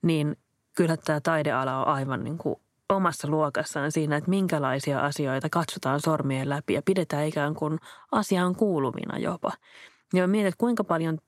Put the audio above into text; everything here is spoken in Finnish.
niin kyllä tämä taideala on aivan niin kuin omassa luokassaan siinä, että minkälaisia asioita katsotaan sormien läpi ja pidetään ikään kuin asiaan kuuluvina jopa. Ja mietit, kuinka paljon